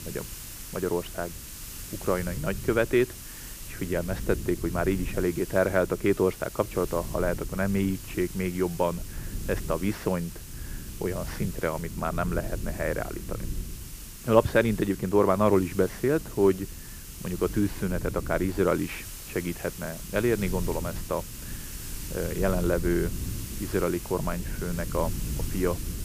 vagy a Magyarország ukrajnai nagykövetét és figyelmeztették, hogy már így is eléggé terhelt a két ország kapcsolata ha lehet, akkor nem mélyítsék még jobban ezt a viszonyt olyan szintre, amit már nem lehetne helyreállítani. A lap szerint egyébként Orbán arról is beszélt, hogy mondjuk a tűzszünetet akár Izrael is segíthetne elérni, gondolom ezt a jelenlevő izraeli kormányfőnek a, a fia